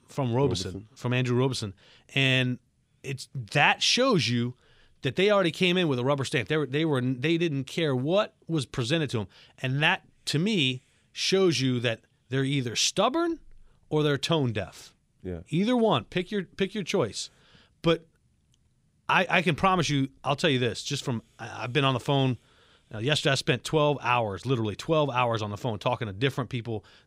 from Robeson, Robeson from Andrew Robeson and it's that shows you that they already came in with a rubber stamp. They were, they were they didn't care what was presented to them and that to me shows you that they're either stubborn or they're tone deaf. Yeah. either one pick your pick your choice. But I, I can promise you, I'll tell you this just from I've been on the phone uh, yesterday I spent 12 hours, literally 12 hours on the phone talking to different people